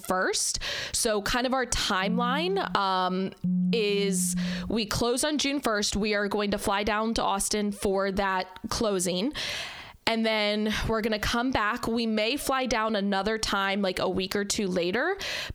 1st so kind of our timeline um, is we close on june 1st we are going to fly down to austin for that closing and then we're going to come back we may fly down another time like a week or two later